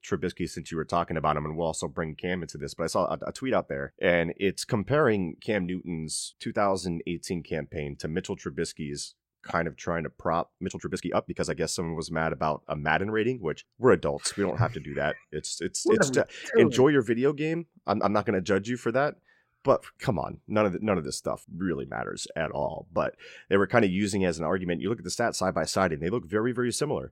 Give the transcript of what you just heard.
Trubisky since you were talking about him, and we'll also bring Cam into this, but I saw a, a tweet out there, and it's comparing Cam Newton's 2018 campaign to Mitchell Trubisky's kind of trying to prop Mitchell Trubisky up because I guess someone was mad about a Madden rating, which we're adults. We don't have to do that. It's it's yeah, it's to enjoy your video game. I'm I'm not gonna judge you for that. But come on. None of the none of this stuff really matters at all. But they were kind of using as an argument. You look at the stats side by side and they look very, very similar.